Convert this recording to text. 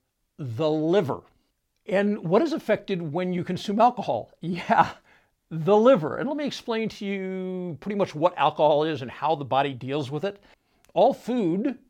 the liver. And what is affected when you consume alcohol? Yeah. The liver. And let me explain to you pretty much what alcohol is and how the body deals with it. All food